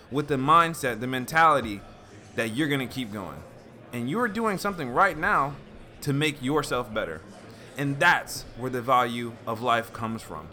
with the mindset, the mentality that you're going to keep going, and you're doing something right now. To make yourself better. And that's where the value of life comes from.